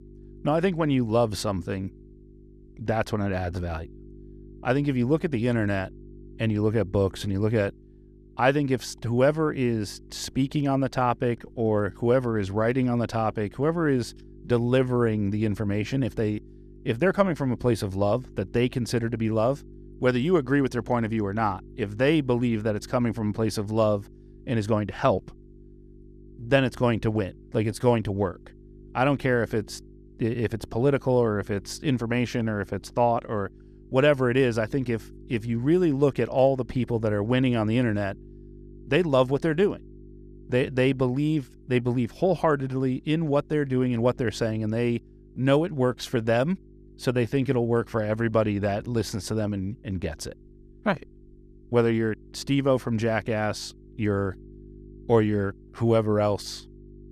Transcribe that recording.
No, I think when you love something, that's when it adds value. I think if you look at the Internet and you look at books and you look at i think if whoever is speaking on the topic or whoever is writing on the topic whoever is delivering the information if they if they're coming from a place of love that they consider to be love whether you agree with their point of view or not if they believe that it's coming from a place of love and is going to help then it's going to win like it's going to work i don't care if it's if it's political or if it's information or if it's thought or Whatever it is, I think if if you really look at all the people that are winning on the internet, they love what they're doing. They they believe they believe wholeheartedly in what they're doing and what they're saying, and they know it works for them. So they think it'll work for everybody that listens to them and, and gets it. Right. Whether you're Steve O from Jackass, you're, or you're whoever else,